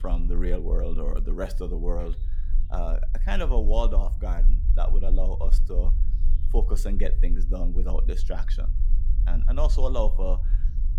the real world or the rest of the world. Uh, a kind of a walled off garden that would allow us to focus and get things done without distraction. And, and also allow for